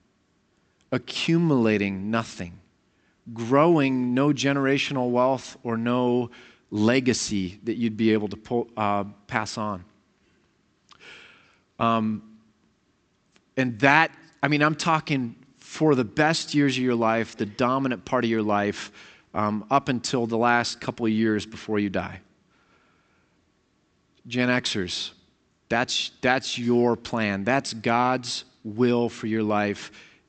accumulating nothing, growing no generational wealth or no legacy that you'd be able to pull, uh, pass on. Um, and that, I mean, I'm talking for the best years of your life, the dominant part of your life. Um, up until the last couple of years before you die. Gen Xers, that's, that's your plan. That's God's will for your life